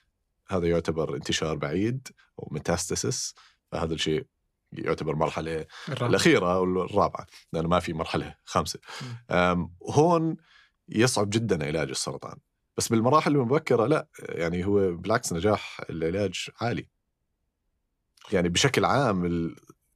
هذا يعتبر انتشار بعيد او فهذا الشيء يعتبر مرحلة الرابعة. الأخيرة أو الرابعة لأنه ما في مرحلة خامسة هون يصعب جدا علاج السرطان بس بالمراحل المبكرة لا يعني هو بالعكس نجاح العلاج عالي يعني بشكل عام